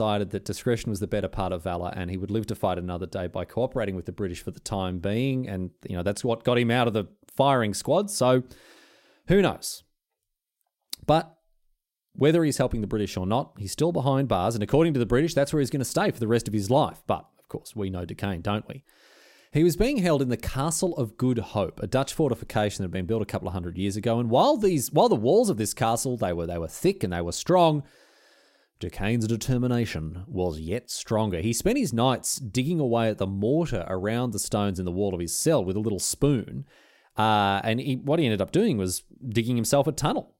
that discretion was the better part of valour and he would live to fight another day by cooperating with the British for the time being. And, you know, that's what got him out of the firing squad. So who knows? But whether he's helping the British or not, he's still behind bars. And according to the British, that's where he's going to stay for the rest of his life. But of course, we know Duquesne, don't we? He was being held in the Castle of Good Hope, a Dutch fortification that had been built a couple of hundred years ago, and while these while the walls of this castle they were they were thick and they were strong, Duquesne's determination was yet stronger. He spent his nights digging away at the mortar around the stones in the wall of his cell with a little spoon. Uh, and he, what he ended up doing was digging himself a tunnel